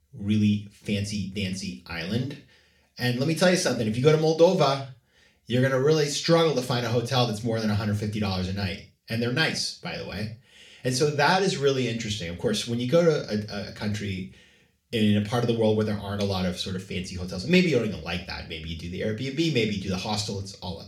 really fancy, fancy island. And let me tell you something if you go to Moldova, you're gonna really struggle to find a hotel that's more than $150 a night. And they're nice, by the way. And so that is really interesting. Of course, when you go to a, a country in a part of the world where there aren't a lot of sort of fancy hotels, maybe you don't even like that. Maybe you do the Airbnb, maybe you do the hostel, it's all